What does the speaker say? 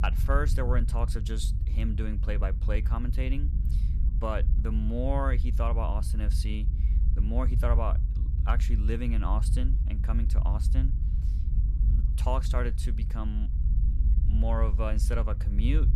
at first there were in talks of just him doing play-by-play commentating, but the more he thought about Austin FC. The more he thought about actually living in Austin and coming to Austin, the talk started to become more of a, instead of a commute,